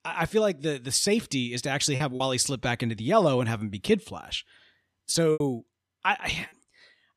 I feel like the the safety is to actually have Wally slip back into the yellow and have him be Kid Flash. So I, I